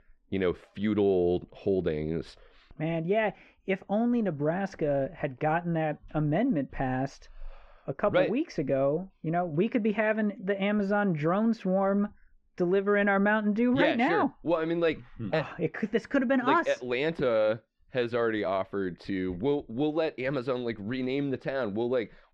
you know, feudal holdings. Man, yeah. If only Nebraska had gotten that amendment passed a couple right. of weeks ago, you know, we could be having the Amazon drone swarm deliver in our Mountain Dew right yeah, sure. now. Well, I mean, like, mm-hmm. at, it could, this could have been like, us. Atlanta. Has already offered to we'll, we'll let Amazon like rename the town we'll like